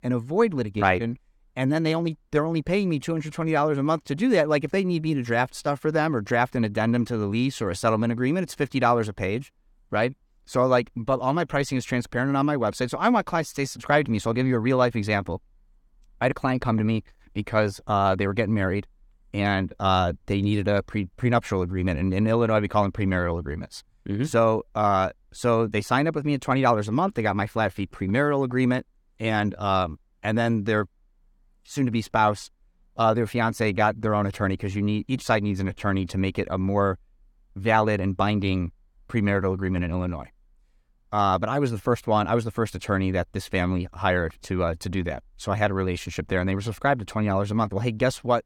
and avoid litigation right. and then they only they're only paying me $220 a month to do that like if they need me to draft stuff for them or draft an addendum to the lease or a settlement agreement it's $50 a page right so like but all my pricing is transparent and on my website so i want clients to stay subscribed to me so i'll give you a real life example i had a client come to me because uh, they were getting married and uh, they needed a pre- prenuptial agreement, and in Illinois we call them premarital agreements. Mm-hmm. So, uh, so they signed up with me at twenty dollars a month. They got my flat fee premarital agreement, and um, and then their soon-to-be spouse, uh, their fiance, got their own attorney because you need each side needs an attorney to make it a more valid and binding premarital agreement in Illinois. Uh, but I was the first one; I was the first attorney that this family hired to uh, to do that. So I had a relationship there, and they were subscribed to twenty dollars a month. Well, hey, guess what?